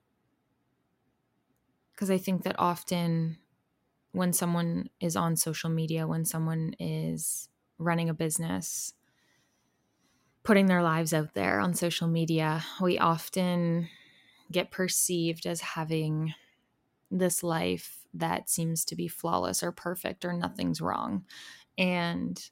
Because I think that often when someone is on social media, when someone is running a business, putting their lives out there on social media, we often get perceived as having this life that seems to be flawless or perfect or nothing's wrong. And